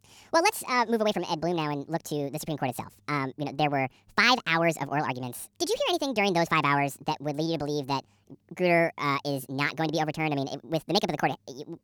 Well, let's uh, move away from Ed Bloom now and look to the Supreme Court itself. Um, you know, there were five hours of oral arguments. Did you hear anything during those five hours that would lead you to believe that Grutter uh, is not going to be overturned? I mean, it, with the makeup of the court, you